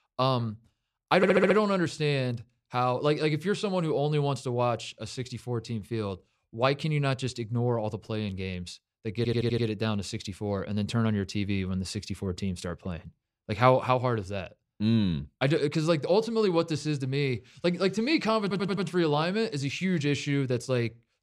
Um, I don't understand how, like, like if you're someone who only wants to watch a 64 team field, why can you not just ignore all the play in games that get it down to 64 and then turn on your TV when the 64 teams start playing? Like, how how hard is that? Because, mm. like, ultimately, what this is to me, like, like, to me, conference realignment is a huge issue that's like,